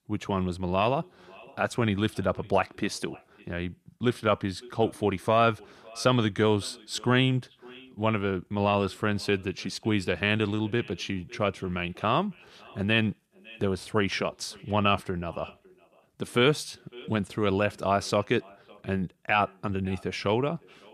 which one was malala that's when he lifted up a black pistol you know he lifted up his colt 45 some of the girls screamed one of her, malala's friends said that she squeezed her hand a little bit but she tried to remain calm and then there was three shots one after another the first went through a left eye socket and out underneath her shoulder,